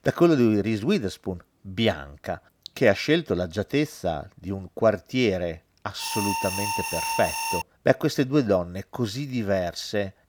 da quello di Reese Witherspoon, bianca che ha scelto la giatezza di un quartiere assolutamente perfetto, beh, queste due donne così diverse,